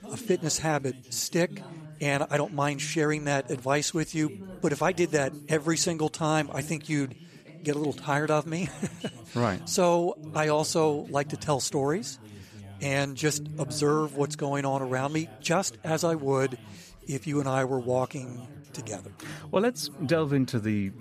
a fitness habit stick and i don't mind sharing that advice with you but if i did that every single time i think you'd get a little tired of me right so i also like to tell stories and just observe what's going on around me, just as I would, if you and I were walking together. Well, let's delve into the